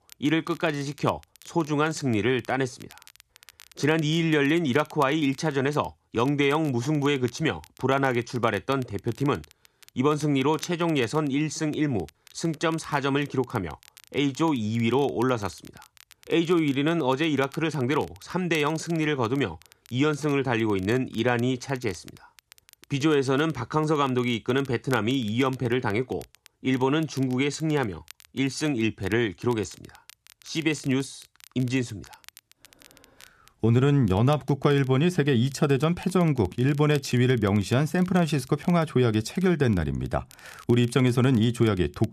이를 끝까지 지켜 소중한 승리를 따냈습니다. 지난 2일 열린 이라크와의 1차전에서 0대0 무승부에 그치며 불안하게 출발했던 대표팀은 이번 승리로 최종예선 1승 1무 승점 4점을 기록하며 A조 2위로 올라섰습니다. A조 1위는 어제 이라크를 상대로 3대 0 승리를 거두며 2연승을 달리고 있는 이란이 차지했습니다. B조에서는 박항서 감독이 이끄는 베트남이 2연패를 당했고 일본은 중국에 승리하며 1승 1패를 기록했습니다. CBS 뉴스 임진수입니다. 오늘은 연합국과 일본이 세계 2차 대전 패전국 일본의 지위를 명시한 샌프란시스코 평화 조약이 체결된 날입니다. 우리 입장에서는 이 조약이